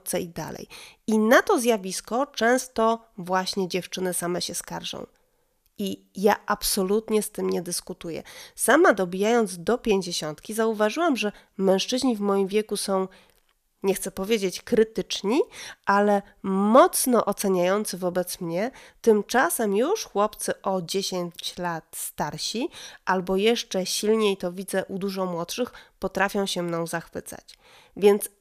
i dalej. I na to zjawisko często właśnie dziewczyny same się skarżą. I ja absolutnie z tym nie dyskutuję. Sama dobijając do pięćdziesiątki zauważyłam, że mężczyźni w moim wieku są, nie chcę powiedzieć, krytyczni, ale mocno oceniający wobec mnie. Tymczasem już chłopcy o dziesięć lat starsi, albo jeszcze silniej to widzę, u dużo młodszych potrafią się mną zachwycać. Więc